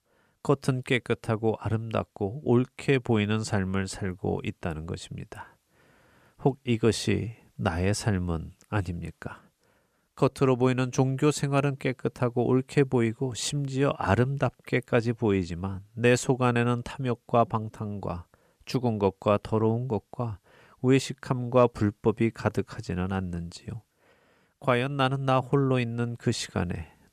겉은 깨끗하고 아름답고 올케 보이는 삶을 살고 있다는 것입니다. 혹 이것이 나의 삶은 아닙니까? 겉으로 보이는 종교 생활은 깨끗하고 옳게 보이고 심지어 아름답게까지 보이지만 내속 안에는 탐욕과 방탕과 죽은 것과 더러운 것과 외식함과 불법이 가득하지는 않는지요. 과연 나는 나 홀로 있는 그 시간에